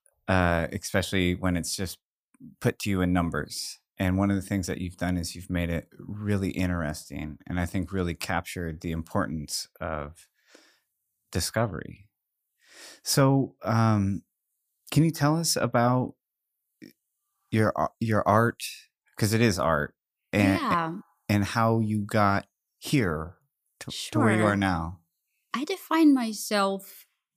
uh, especially when it's just put to you in numbers. And one of the things that you've done is you've made it really interesting, and I think really captured the importance of discovery. So, um, can you tell us about your your art because it is art, and yeah. and how you got here to, sure. to where you are now? I define myself